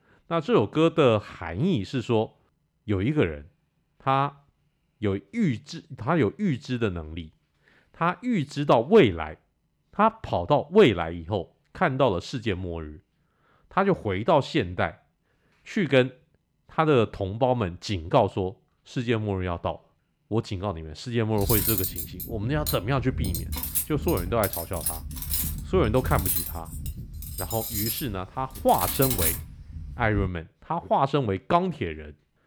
。那这首歌的含义是说，有一个人。他有预知，他有预知的能力。他预知到未来，他跑到未来以后看到了世界末日，他就回到现代，去跟他的同胞们警告说：世界末日要到了，我警告你们，世界末日会是这个情形，我们要怎么样去避免？就所有人都在嘲笑他，所有人都看不起他。然后于是呢，他化身为 Iron Man，他化身为钢铁人。